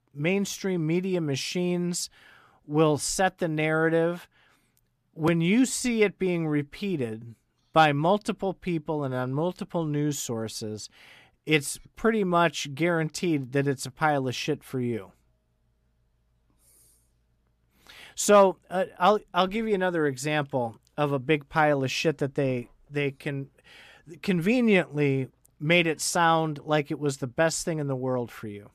mainstream media machines will set the narrative. When you see it being repeated by multiple people and on multiple news sources, it's pretty much guaranteed that it's a pile of shit for you. So I uh, will I'll give you another example of a big pile of shit that they they can conveniently made it sound like it was the best thing in the world for you